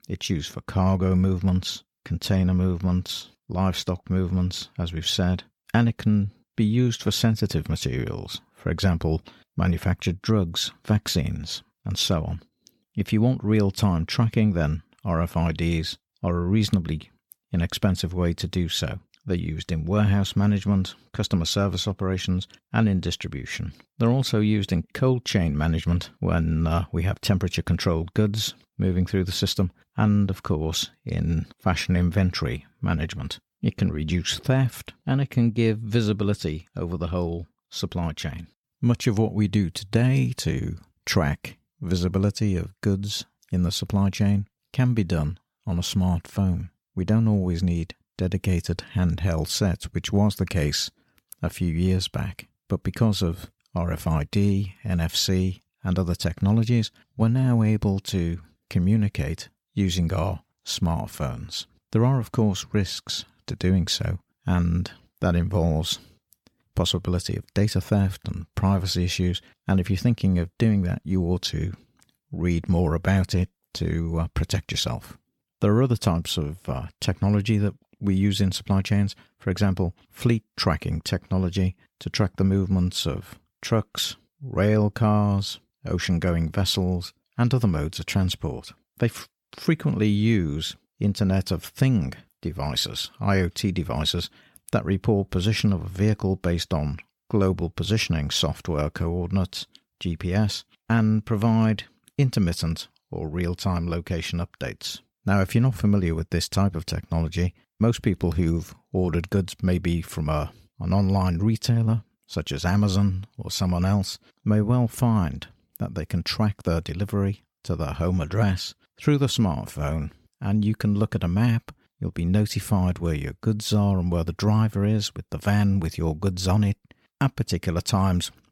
it's used for cargo movements, container movements, livestock movements, as we've said, and it can be used for sensitive materials, for example, manufactured drugs, vaccines, and so on. If you want real time tracking, then RFIDs are a reasonably inexpensive way to do so. They're used in warehouse management, customer service operations, and in distribution. They're also used in cold chain management when uh, we have temperature controlled goods moving through the system, and of course, in fashion inventory management. It can reduce theft and it can give visibility over the whole supply chain. Much of what we do today to track visibility of goods in the supply chain can be done on a smartphone. We don't always need dedicated handheld set, which was the case a few years back, but because of rfid, nfc and other technologies, we're now able to communicate using our smartphones. there are, of course, risks to doing so, and that involves possibility of data theft and privacy issues. and if you're thinking of doing that, you ought to read more about it to uh, protect yourself. there are other types of uh, technology that we use in supply chains for example fleet tracking technology to track the movements of trucks rail cars ocean going vessels and other modes of transport they f- frequently use internet of thing devices iot devices that report position of a vehicle based on global positioning software coordinates gps and provide intermittent or real time location updates now, if you're not familiar with this type of technology, most people who've ordered goods maybe from a, an online retailer such as Amazon or someone else may well find that they can track their delivery to their home address through the smartphone. And you can look at a map, you'll be notified where your goods are and where the driver is with the van with your goods on it. At particular times